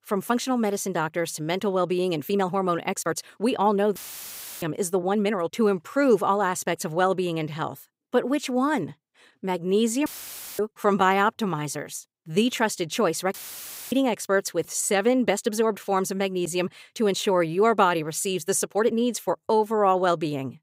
From functional medicine doctors to mental well being and female hormone experts, we all know that magnesium is the one mineral to improve all aspects of well being and health. But which one? Magnesium Breakthrough from Bioptimizers, the trusted choice recommended leading experts with seven best-absorbed forms of magnesium to ensure your body receives the support it needs for overall well-being.